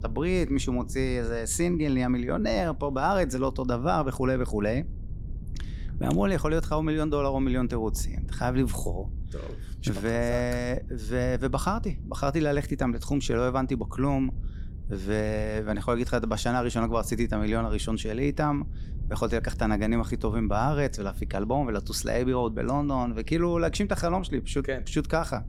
הברית, מישהו מוציא איזה סינגל, נהיה מיליונר, פה בארץ זה לא אותו דבר וכולי וכולי. ואמרו לי, יכול להיות לך מיליון דולר או מיליון תירוצים, אתה חייב ל� טוב, ו- ו- ו- ו- ובחרתי, בחרתי ללכת איתם לתחום שלא הבנתי בו כלום ו- ואני יכול להגיד לך בשנה הראשונה כבר עשיתי את המיליון הראשון שלי איתם ויכולתי לקחת את הנגנים הכי טובים בארץ ולהפיק אלבום ולטוס ל-A.B. בלונדון וכאילו להגשים את החלום שלי פשוט, כן. פשוט ככה